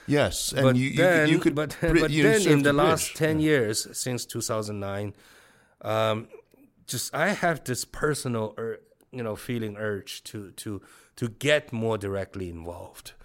Yes, and you, you, then, could, you could, but, but you then in the, the last wish. ten yeah. years since 2009, um, just I have this personal, you know, feeling urge to to, to get more directly involved.